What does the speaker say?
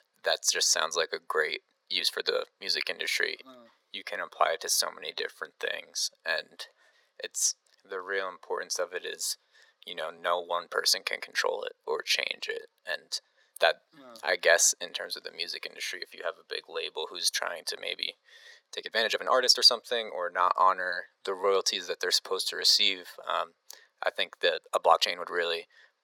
That just sounds like a great use for the music industry. Mm. You can apply it to so many different things, and it's the real importance of it is, you know, no one person can control it or change it. And that, mm. I guess, in terms of the music industry, if you have a big label who's trying to maybe take advantage of an artist or something or not honor the royalties that they're supposed to receive, um, I think that a blockchain would really